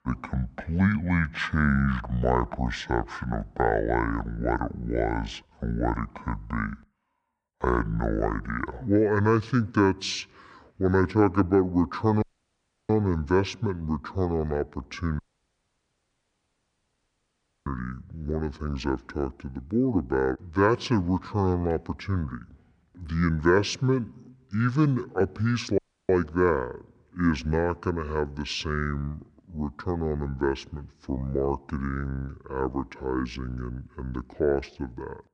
that completely changed my perception of ballet and what it was and what it could be. I had no idea. Well, and I think that's when I talk about return on investment and return on opportunity, one of the things I've talked to the board about that's a return on opportunity. The investment, even a piece like that, is not going to have the same return on investment for marketing, advertising, and, and the cost of that.